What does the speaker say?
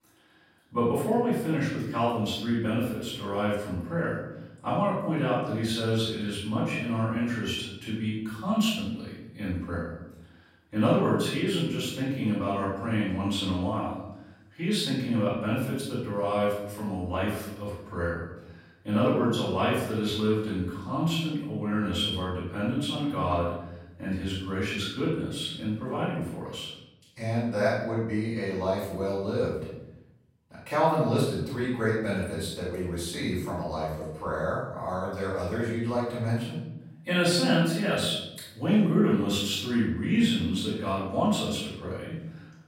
But before we finish with Calvin's three benefits derived from prayer, I want to point out that he says it is much in our interest to be constantly in prayer. In other words, he isn't just thinking about our praying once in a while, he is thinking about benefits that derive from a life of prayer. In other words, a life that is lived in constant awareness of our dependence on God and His gracious goodness in providing for us. And that would be a life well lived. Now, Calvin listed three great benefits that we receive from a life of prayer. Are there others you'd like to mention? In a sense, yes. Wayne Grudem lists three reasons that God wants us to pray.